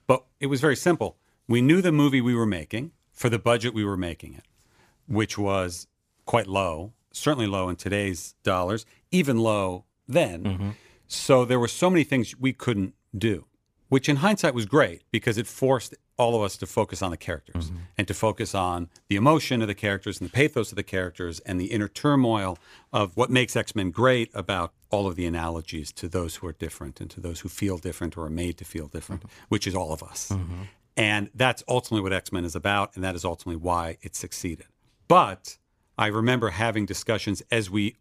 but it was very simple. We knew the movie we were making for the budget we were making it, which was quite low, certainly low in today's dollars, even low then. Mm-hmm. So there were so many things we couldn't do. Which in hindsight was great because it forced all of us to focus on the characters mm-hmm. and to focus on the emotion of the characters and the pathos of the characters and the inner turmoil of what makes X Men great about all of the analogies to those who are different and to those who feel different or are made to feel different, mm-hmm. which is all of us. Mm-hmm. And that's ultimately what X Men is about, and that is ultimately why it succeeded. But I remember having discussions as we